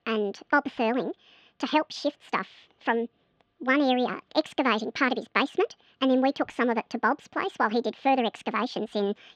and Bob Thurling to help shift stuff from one area, excavating part of his basement. And then we took some of it to Bob's place while he did further excavations in